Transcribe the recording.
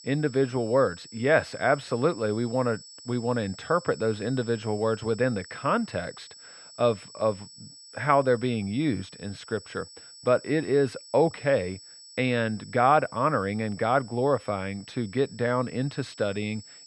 individual words. Yes, absolutely. We want to we want to interpret those individual words within the context of of how they're being used in scripture. But it is okay and God honoring and God glorifying to get down into studying